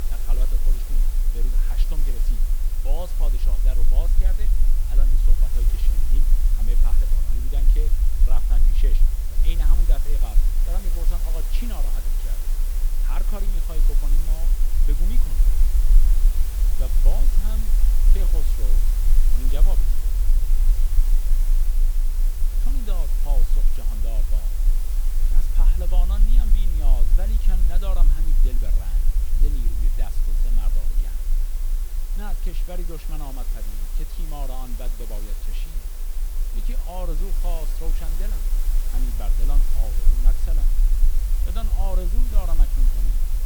در خلوت خودش موند به روز هشتم که رسید باز پادشاه در رو باز کرده الان این صحبت هایی که شنیدیم همه پهلوانانی بودن که رفتن پیشش و عین همون دفعه قبل دارن میپرسن آقا چی ناراحتت کرده هر کاری میخوای بکنیم ما بگو میکنیم و باز هم که خسرو چون این جوابی میده چون داد پاسخ جهاندار باز که از پهلوانان نیم بینیاز نیاز ولی که ندارم همی دل به رنج زنی روی دست و زمردار و گنج نه از کشوری دشمن آمد پدید که تیمار آن بد بباید کشید یکی آرزو خواست روشن دلم همی بر دلان آرزو نکسلم بدان آرزو دارم اکنون امید